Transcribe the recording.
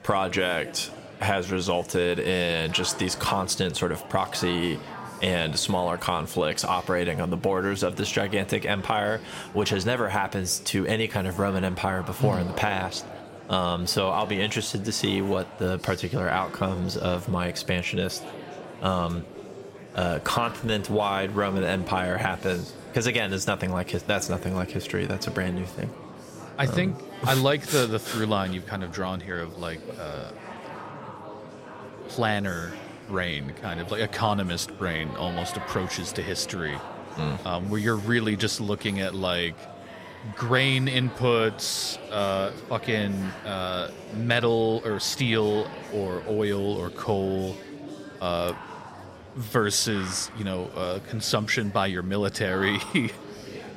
project has resulted in just these constant sort of proxy and smaller conflicts operating on the borders of this gigantic empire which has never happened to any kind of roman empire before mm-hmm. in the past um, so i'll be interested to see what the particular outcomes of my expansionist um, uh, continent-wide roman empire happens because again there's nothing like his- that's nothing like history that's a brand new thing i um, think I like the, the through line you've kind of drawn here of like uh, planner brain kind of like economist brain almost approaches to history mm. um, where you're really just looking at like grain inputs uh, fucking uh, metal or steel or oil or coal uh, versus you know uh, consumption by your military